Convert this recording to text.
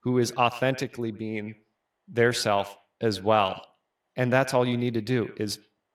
who is authentically being their self as well. And that's all you need to do is